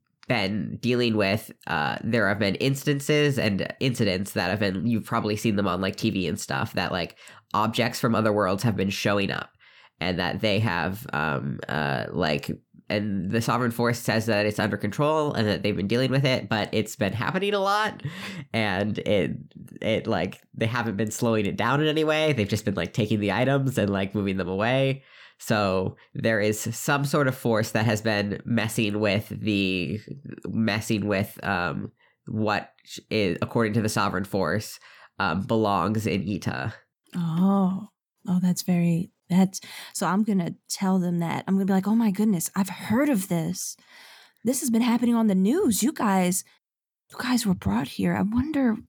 been dealing with uh, there have been instances and incidents that have been you've probably seen them on like tv and stuff that like objects from other worlds have been showing up and that they have um, uh, like and the sovereign force says that it's under control and that they've been dealing with it but it's been happening a lot and it it like they haven't been slowing it down in any way they've just been like taking the items and like moving them away so there is some sort of force that has been messing with the messing with um what sh- is according to the sovereign force um uh, belongs in eta oh oh that's very that's so. I'm gonna tell them that. I'm gonna be like, "Oh my goodness, I've heard of this. This has been happening on the news. You guys, you guys were brought here. I wonder